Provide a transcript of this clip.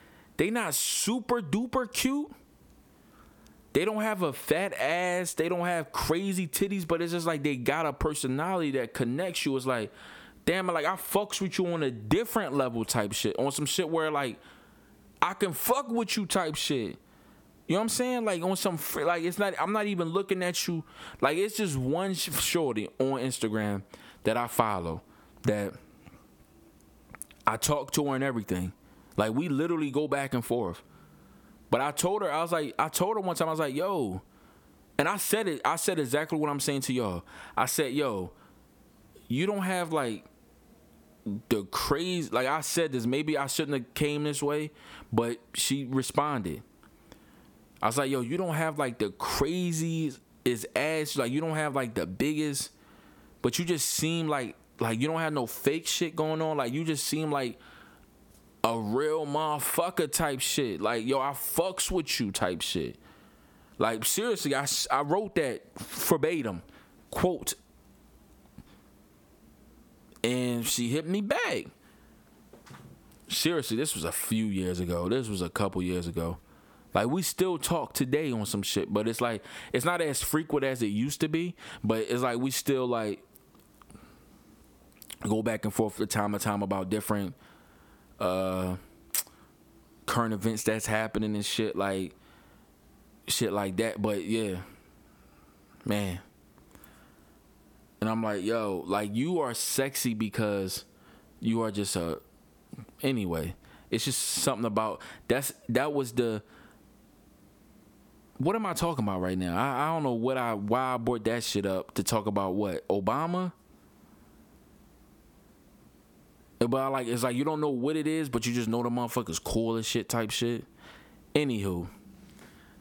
they not super duper cute. They don't have a fat ass. They don't have crazy titties, but it's just like they got a personality that connects you. It's like, damn it, like I fucks with you on a different level type shit. On some shit where like I can fuck with you type shit. You know what I'm saying? Like on some like it's not, I'm not even looking at you. Like, it's just one sh- shorty on Instagram that I follow that I talk to her and everything. Like, we literally go back and forth. But I told her, I was like, I told her one time, I was like, yo, and I said it, I said exactly what I'm saying to y'all. I said, yo, you don't have like the crazy, like I said this, maybe I shouldn't have came this way, but she responded. I was like, yo, you don't have like the craziest ass, like you don't have like the biggest, but you just seem like, like you don't have no fake shit going on, like you just seem like, a real motherfucker type shit, like yo, I fucks with you type shit. Like seriously, I, I wrote that verbatim quote, and she hit me back. Seriously, this was a few years ago. This was a couple years ago. Like we still talk today on some shit, but it's like it's not as frequent as it used to be. But it's like we still like go back and forth the time to time about different. Uh, current events that's happening and shit like shit like that. But yeah, man. And I'm like, yo, like you are sexy because you are just a anyway. It's just something about that's that was the. What am I talking about right now? I I don't know what I why I brought that shit up to talk about what Obama. But I like it's like you don't know what it is, but you just know the motherfuckers cool as shit type shit. Anywho,